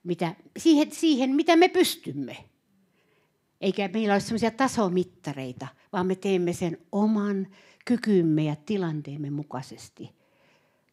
mitä, siihen, siihen, mitä me pystymme. Eikä meillä ole sellaisia tasomittareita, vaan me teemme sen oman kykymme ja tilanteemme mukaisesti.